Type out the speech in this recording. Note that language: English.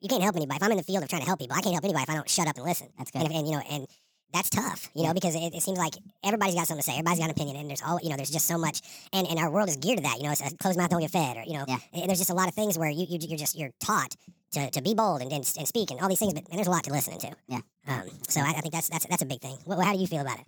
you can't help anybody. If I'm in the field of trying to help people, I can't help anybody if I don't shut up and listen. That's good. And if, and you know, and that's tough, you yeah. know, because it, it seems like everybody's got something to say. Everybody's got an opinion, and there's all you know. There's just so much, and and our world is geared to that, you know. It's a closed mouth don't get fed, or you know, yeah. And there's just a lot of things where you you you're just you're taught to To be bold and, and and speak and all these things, but and there's a lot to listen to. Yeah, um, so I, I think that's that's that's a big thing. Well, how do you feel about it?